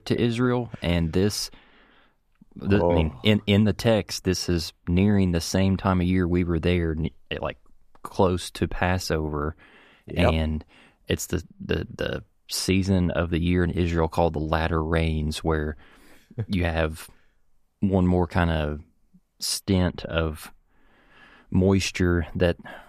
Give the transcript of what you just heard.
to Israel and this the, I mean, in in the text this is nearing the same time of year we were there ne- like close to Passover yep. and it's the, the the season of the year in Israel called the latter rains where you have one more kind of stint of moisture that